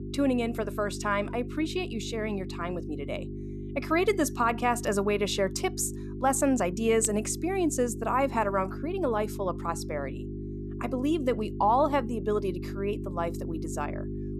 tuning in for the first time, I appreciate you sharing your time with me today. I created this podcast as a way to share tips, lessons, ideas, and experiences that I've had around creating a life full of prosperity. I believe that we all have the ability to create the life that we desire